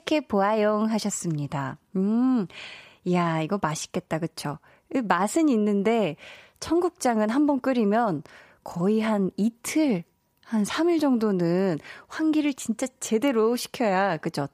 하셨습니다. 음 이야 이거 맛있겠다. 그렇죠? 그 맛은 있는데 청국장은 한번 끓이면 거의 한 이틀? 한 3일 정도는 환기를 진짜 제대로 시켜야, 그죠?